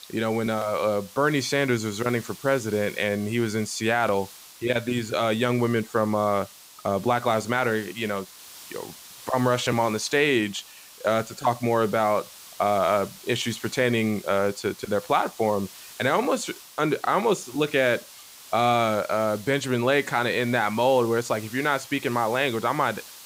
You know when uh, uh, Bernie Sanders was running for president and he was in Seattle, he had these uh, young women from uh, uh, Black Lives Matter, you know, you know bum rush him on the stage uh, to talk more about uh, issues pertaining uh, to, to their platform. And I almost, under, I almost look at uh, uh, Benjamin Lay kind of in that mold where it's like if you're not speaking my language, I